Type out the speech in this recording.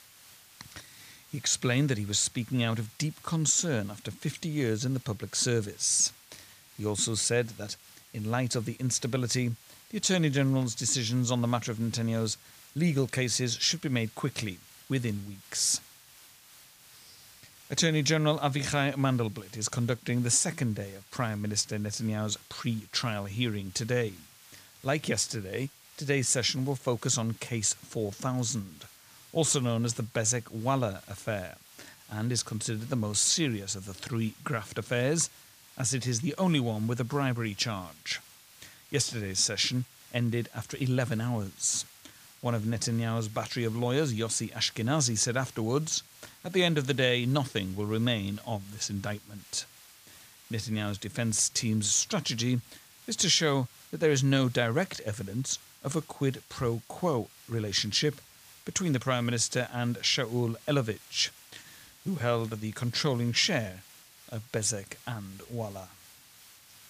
He explained that he was speaking out of deep concern after 50 years in the public service. He also said that, in light of the instability, the Attorney General's decisions on the matter of Netanyahu's legal cases should be made quickly, within weeks. Attorney General Avichai Mandelblit is conducting the second day of Prime Minister Netanyahu's pre trial hearing today. Like yesterday, today's session will focus on Case 4000. Also known as the Bezek Walla affair, and is considered the most serious of the three graft affairs, as it is the only one with a bribery charge. Yesterday's session ended after 11 hours. One of Netanyahu's battery of lawyers, Yossi Ashkenazi, said afterwards At the end of the day, nothing will remain of this indictment. Netanyahu's defense team's strategy is to show that there is no direct evidence of a quid pro quo relationship. Between the Prime Minister and Shaul Elovich, who held the controlling share of Bezek and Walla.